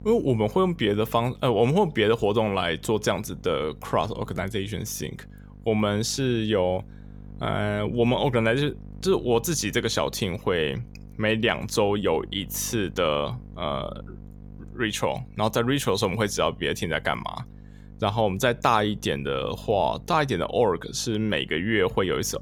因为我们会用别的方，呃，我们会用别的活动来做这样子的 cross organization sync。我们是有，呃，我们 organize 就是我自己这个小 team 会每两周有一次的呃 ritual，然后在 ritual 时候我们会知道别的 team 在干嘛。然后我们再大一点的话，大一点的 org 是每个月会有一次